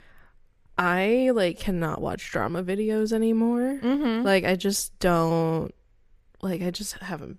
i like cannot watch drama videos anymore mm-hmm. like i just don't like I just haven't